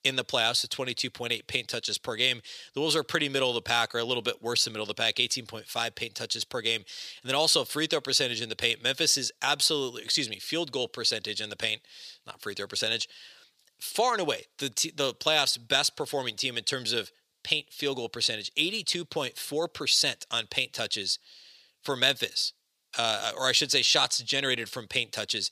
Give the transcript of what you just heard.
In the playoffs, at twenty-two point eight paint touches per game. The Wolves are pretty middle of the pack, or a little bit worse than middle of the pack. Eighteen point five paint touches per game, and then also free throw percentage in the paint. Memphis is absolutely, excuse me, field goal percentage in the paint, not free throw percentage. Far and away, the t- the playoffs' best performing team in terms of paint field goal percentage. Eighty-two point four percent on paint touches for Memphis. Uh, or, I should say, shots generated from paint touches.